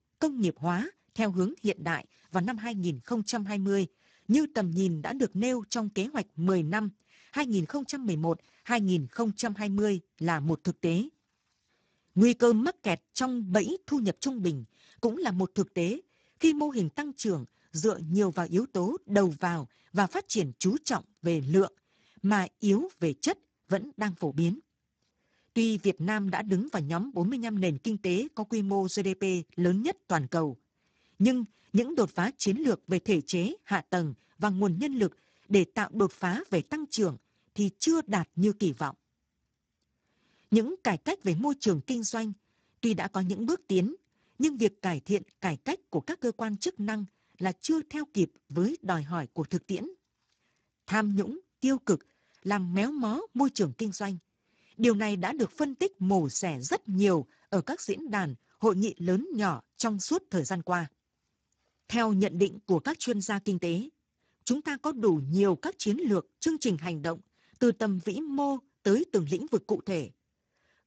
công nghiệp hóa theo hướng hiện đại vào năm 2020 như tầm nhìn đã được nêu trong kế hoạch 10 năm 2011-2020 là một thực tế. Nguy cơ mắc kẹt trong bẫy thu nhập trung bình cũng là một thực tế khi mô hình tăng trưởng dựa nhiều vào yếu tố đầu vào và phát triển chú trọng về lượng mà yếu về chất vẫn đang phổ biến. Tuy Việt Nam đã đứng vào nhóm 45 nền kinh tế có quy mô GDP lớn nhất toàn cầu, nhưng những đột phá chiến lược về thể chế, hạ tầng và nguồn nhân lực để tạo đột phá về tăng trưởng thì chưa đạt như kỳ vọng. Những cải cách về môi trường kinh doanh tuy đã có những bước tiến nhưng việc cải thiện cải cách của các cơ quan chức năng là chưa theo kịp với đòi hỏi của thực tiễn tham nhũng tiêu cực làm méo mó môi trường kinh doanh điều này đã được phân tích mổ xẻ rất nhiều ở các diễn đàn hội nghị lớn nhỏ trong suốt thời gian qua theo nhận định của các chuyên gia kinh tế chúng ta có đủ nhiều các chiến lược chương trình hành động từ tầm vĩ mô tới từng lĩnh vực cụ thể